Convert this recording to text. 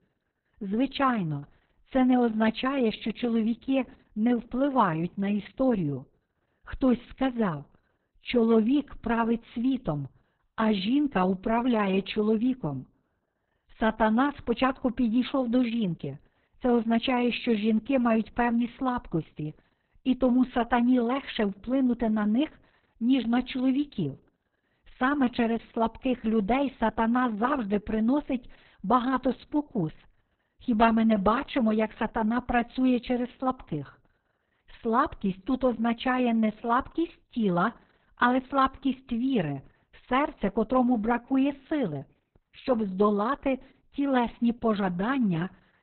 Звичайно, це не означає, що чоловіки не впливають на історію. Хтось сказав. Чоловік править світом, а жінка управляє чоловіком. Сатана спочатку підійшов до жінки. Це означає, що жінки мають певні слабкості, і тому сатані легше вплинути на них, ніж на чоловіків. Саме через слабких людей сатана завжди приносить багато спокус, хіба ми не бачимо, як сатана працює через слабких? Слабкість тут означає не слабкість тіла. Але слабкість віри, серце, котрому бракує сили, щоб здолати тілесні пожадання,